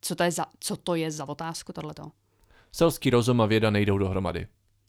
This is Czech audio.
Co to, je za, co to je za otázku tohleto? Selský rozum a věda nejdou dohromady.